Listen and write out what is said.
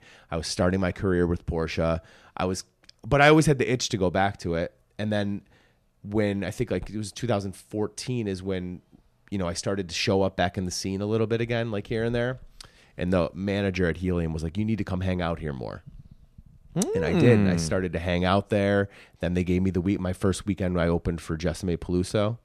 i was starting my career with porsche i was but i always had the itch to go back to it and then when i think like it was 2014 is when you know i started to show up back in the scene a little bit again like here and there and the manager at Helium was like you need to come hang out here more mm. and i did i started to hang out there then they gave me the week my first weekend i opened for Jessime Paluso